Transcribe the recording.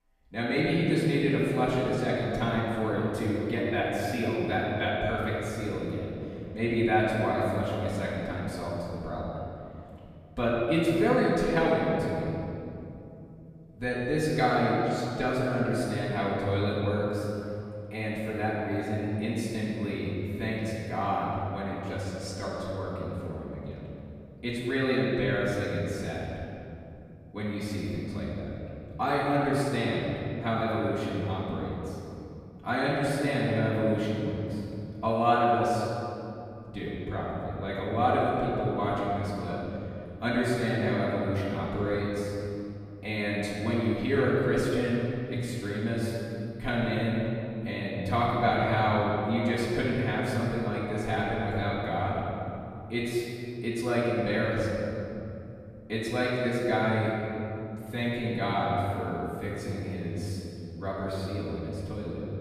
Now maybe he just needed to flush it a second time for it to get that seal, that that perfect seal again. Maybe that's why flushing a second time solved the problem. But it's very telling to me that this guy just doesn't understand how a toilet works. And for that reason, instantly thanks God when it just starts working for him again. It's really embarrassing and sad when you see things like that. I understand how evolution operates, I understand how evolution works. A lot of us do, probably. Like a lot of the people watching this clip understand how evolution operates. And when you hear a Christian extremist come in, and talk about how you just couldn't have something like this happen without god it's, it's like embarrassing it's like this guy thanking god for fixing his rubber seal in his toilet